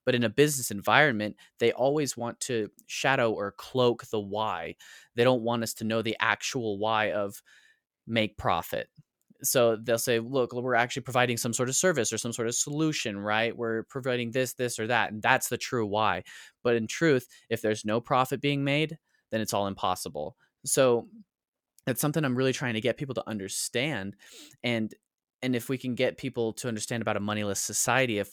but in a business environment they always want to shadow or cloak the why they don't want us to know the actual why of make profit so they'll say look we're actually providing some sort of service or some sort of solution right we're providing this this or that and that's the true why but in truth if there's no profit being made then it's all impossible so that's something i'm really trying to get people to understand and and if we can get people to understand about a moneyless society, if